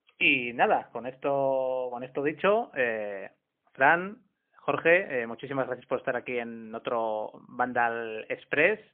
Y nada, con esto, con esto dicho. Eh, Fran, Jorge, eh, muchísimas gracias por estar aquí en otro Vandal Express.